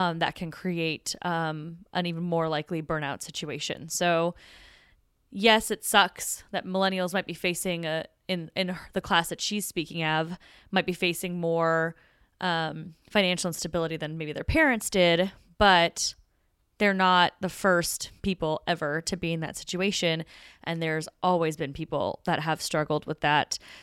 that can create um, an even more likely burnout situation. So, yes, it sucks that millennials might be facing a in in the class that she's speaking of might be facing more. Um, financial instability than maybe their parents did, but they're not the first people ever to be in that situation. and there's always been people that have struggled with that